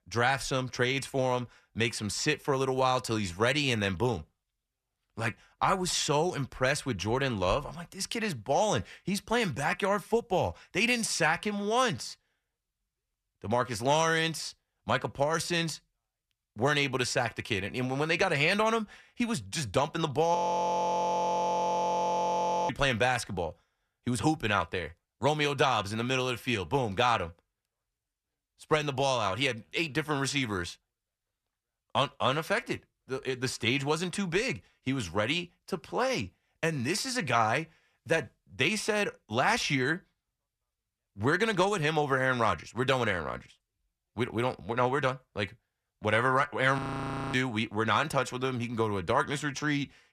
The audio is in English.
drafts him, trades for him, makes him sit for a little while till he's ready, and then boom. Like, I was so impressed with Jordan Love. I'm like, this kid is balling. He's playing backyard football. They didn't sack him once. Demarcus Lawrence, Michael Parsons weren't able to sack the kid. And when they got a hand on him, he was just dumping the ball, literally playing basketball. He was hooping out there. Romeo Dobbs in the middle of the field. Boom, got him. Spreading the ball out. He had eight different receivers. Unaffected. The, the stage wasn't too big. He was ready to play. And this is a guy that they said last year, we're going to go with him over Aaron Rodgers. We're done with Aaron Rodgers. We, we don't know. We're, we're done. Like, whatever Aaron do, we, we're not in touch with him. He can go to a darkness retreat.